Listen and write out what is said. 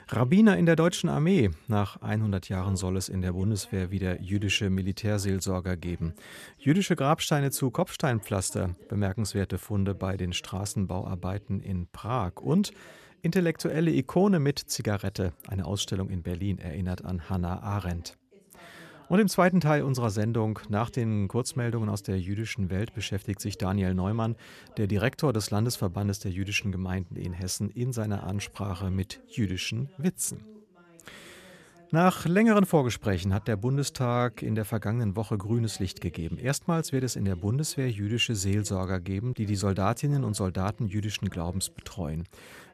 Rabbiner in der deutschen Armee. Nach 100 Jahren soll es in der Bundeswehr wieder jüdische Militärseelsorger geben. Jüdische Grabsteine zu Kopfsteinpflaster. Bemerkenswerte Funde bei den Straßenbauarbeiten in Prag. Und. Intellektuelle Ikone mit Zigarette, eine Ausstellung in Berlin, erinnert an Hannah Arendt. Und im zweiten Teil unserer Sendung, nach den Kurzmeldungen aus der jüdischen Welt, beschäftigt sich Daniel Neumann, der Direktor des Landesverbandes der jüdischen Gemeinden in Hessen, in seiner Ansprache mit jüdischen Witzen. Nach längeren Vorgesprächen hat der Bundestag in der vergangenen Woche grünes Licht gegeben. Erstmals wird es in der Bundeswehr jüdische Seelsorger geben, die die Soldatinnen und Soldaten jüdischen Glaubens betreuen.